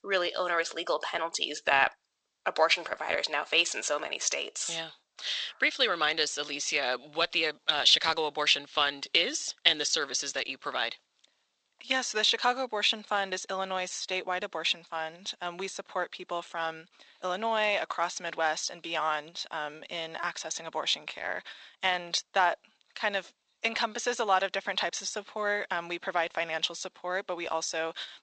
really onerous legal penalties that abortion providers now face in so many states yeah Briefly remind us, Alicia, what the uh, Chicago Abortion Fund is and the services that you provide. Yes, yeah, so the Chicago Abortion Fund is Illinois' statewide abortion fund. Um, we support people from Illinois, across the Midwest, and beyond um, in accessing abortion care. And that kind of encompasses a lot of different types of support. Um, we provide financial support, but we also